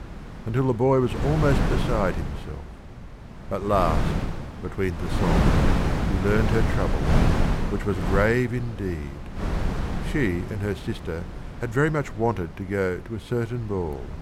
until the boy was almost beside himself. At last, between the sobs, he learned her trouble, which was grave indeed. She and her sister had very much wanted to go to a certain ball,